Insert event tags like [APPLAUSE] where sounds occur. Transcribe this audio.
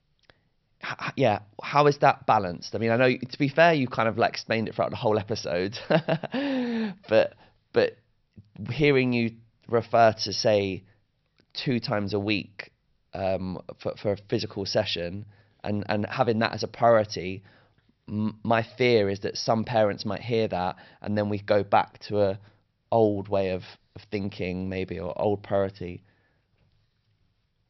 yeah how is that balanced i mean i know to be fair you kind of like explained it throughout the whole episode [LAUGHS] but but hearing you refer to say two times a week um for, for a physical session and and having that as a priority m- my fear is that some parents might hear that and then we go back to a old way of thinking maybe or old priority